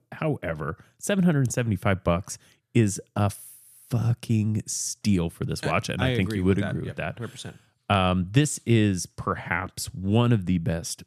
however, 775 bucks is a fucking steal for this watch I, and I, I think you would with agree that. with yep, that. 100%. Um this is perhaps one of the best